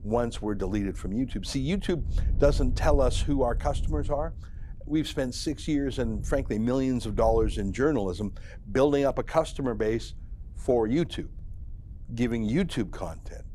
once we're deleted from YouTube. See, YouTube doesn't tell us who our customers are. We've spent six years and, frankly, millions of dollars in journalism, building up a customer base for YouTube, giving YouTube content,